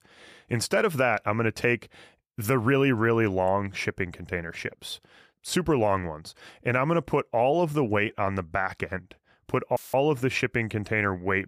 Instead of that, I'm going to take the really, really long shipping container ships, super long ones, and I'm going to put all of the weight on the back end. Put all of the shipping container